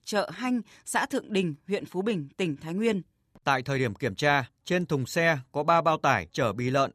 chợ Hanh, xã Thượng Đình, huyện Phú Bình, tỉnh Thái Nguyên. Tại thời điểm kiểm tra, trên thùng xe có 3 bao tải chở bì lợn,